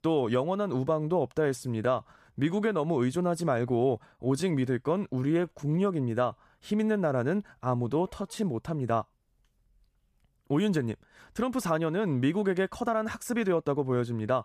영원한 우방도 없다 했습니다. 미국에 너무 의존하지 말고, 오직 믿을 건 우리의 국력입니다. 힘 있는 나라는 아무도 터치 못합니다. 오윤재님, 트럼프 4년은 미국에게 커다란 학습이 되었다고 보여집니다.